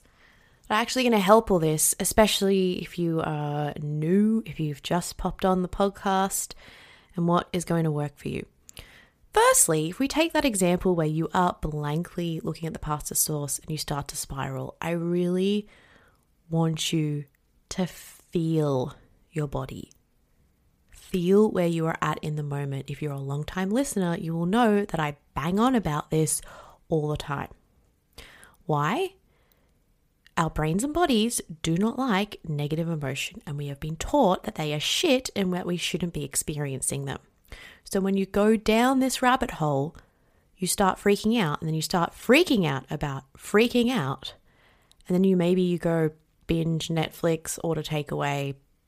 I'm actually going to help all this especially if you are new if you've just popped on the podcast and what is going to work for you firstly if we take that example where you are blankly looking at the pasta source and you start to spiral i really want you to feel your body feel where you are at in the moment if you're a long time listener you will know that i bang on about this all the time why our brains and bodies do not like negative emotion and we have been taught that they are shit and that we shouldn't be experiencing them so when you go down this rabbit hole you start freaking out and then you start freaking out about freaking out and then you maybe you go binge Netflix or to take away